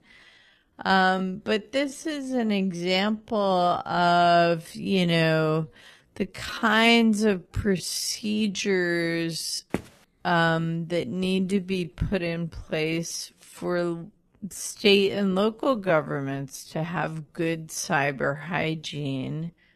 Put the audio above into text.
um, but this is an example of you know the kinds of procedures um, that need to be put in place for state and local governments to have good cyber hygiene